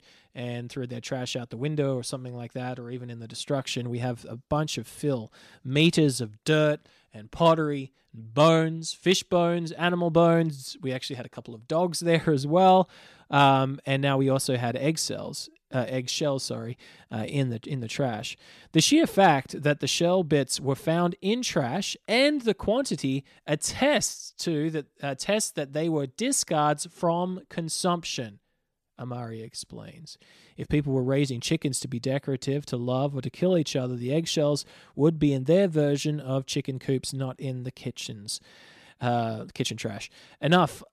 and threw their trash out the window or something like that or even in the destruction we have a bunch of fill meters of dirt and pottery and bones fish bones animal bones we actually had a couple of dogs there as well um, and now we also had egg cells uh, egg eggshells, sorry, uh, in the in the trash. The sheer fact that the shell bits were found in trash and the quantity attests to that attests that they were discards from consumption, Amari explains. If people were raising chickens to be decorative, to love, or to kill each other, the eggshells would be in their version of chicken coops, not in the kitchens uh kitchen trash. Enough